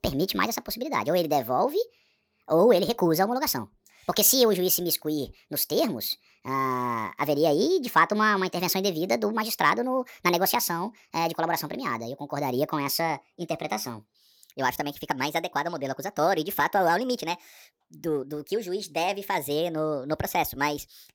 permite mais essa possibilidade. Ou ele devolve, ou ele recusa a homologação. Porque, se o juiz se miscuir nos termos, uh, haveria aí, de fato, uma, uma intervenção indevida do magistrado no, na negociação uh, de colaboração premiada. E eu concordaria com essa interpretação. Eu acho também que fica mais adequado ao modelo acusatório e, de fato, ao, ao limite né, do, do que o juiz deve fazer no, no processo. Mas,